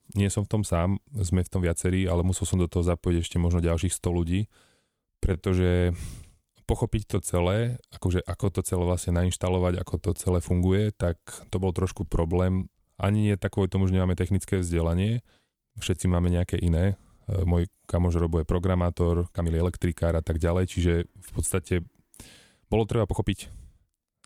nie som v tom sám, sme v tom viacerí, ale musel som do toho zapojiť ešte možno ďalších 100 ľudí, pretože pochopiť to celé, akože, ako to celé vlastne nainštalovať, ako to celé funguje, tak to bol trošku problém. Ani nie takový tomu, že nemáme technické vzdelanie, všetci máme nejaké iné. Môj kamož robuje programátor, Kamil je elektrikár a tak ďalej, čiže v podstate bolo treba pochopiť,